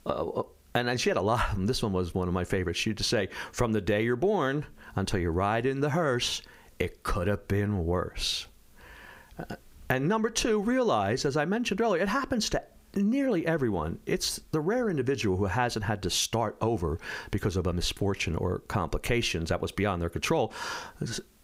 uh, and she had a lot of them. This one was one of my favorites. She used to say, "From the day you're born until you ride in the hearse." It could have been worse. And number two, realize, as I mentioned earlier, it happens to nearly everyone. It's the rare individual who hasn't had to start over because of a misfortune or complications that was beyond their control.